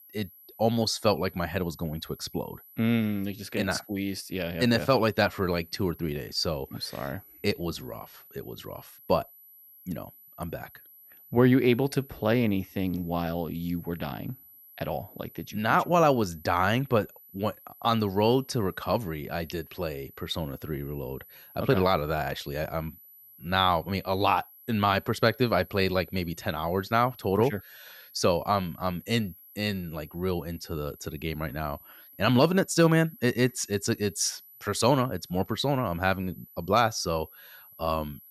it almost felt like my head was going to explode. Like mm, just getting I, squeezed. Yeah. yeah and yeah. it felt like that for like two or three days. So I'm sorry. It was rough. It was rough. But, you know, I'm back. Were you able to play anything while you were dying? at all like did you not while it? i was dying but when, on the road to recovery i did play persona 3 reload i okay. played a lot of that actually I, i'm now i mean a lot in my perspective i played like maybe 10 hours now total sure. so i'm um, i'm in in like real into the to the game right now and i'm loving it still man it, it's it's a, it's persona it's more persona i'm having a blast so um